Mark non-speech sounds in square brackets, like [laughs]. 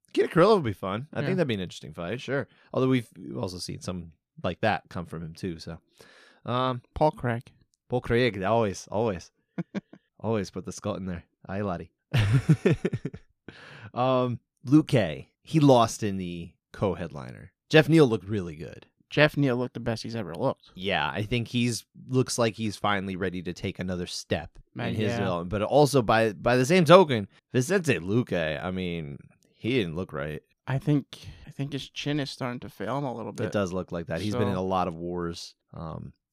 Krilov would be fun. I yeah. think that'd be an interesting fight. Sure. Although we've also seen some like that come from him too. So um, Paul Craig. Paul Craig, they always always [laughs] always put the skull in there, I Lottie. [laughs] um Luke, K., he lost in the co-headliner. Jeff Neal looked really good. Jeff Neal looked the best he's ever looked. Yeah, I think he's looks like he's finally ready to take another step Man, in his yeah. development, but also by by the same token, Vicente Luke, I mean, he didn't look right. I think I think his chin is starting to fail him a little bit. It does look like that. He's so... been in a lot of wars. Um